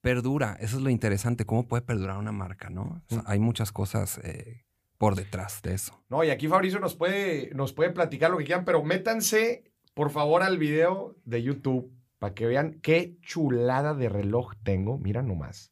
perdura eso es lo interesante cómo puede perdurar una marca no o sea, sí. hay muchas cosas eh, por detrás de eso. No, y aquí Fabricio nos puede, nos puede platicar lo que quieran, pero métanse, por favor, al video de YouTube, para que vean qué chulada de reloj tengo, mira nomás.